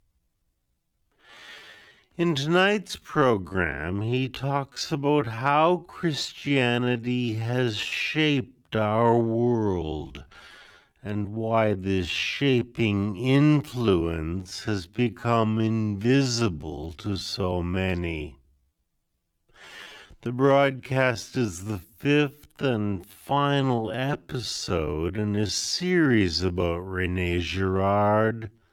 In tonight's program, he talks about how Christianity has shaped our world and why this shaping influence has become invisible to so many. The broadcast is the fifth and final episode in a series about Rene Girard